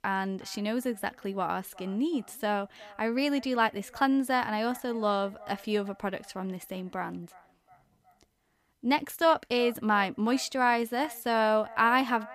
and she knows exactly what our skin needs. So, I really do like this cleanser, and I also love a few other products from this same brand. Next up is my moisturizer. So, I have